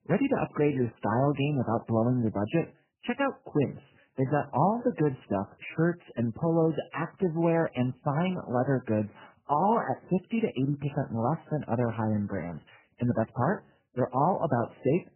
Ready to upgrade your style game without blowing your budget? Check out Quince. They've got all the good stuff shirts and polos, activewear, and fine leather goods, all at 50 to 80% less than other high end brands. And the best part? They're all about safe,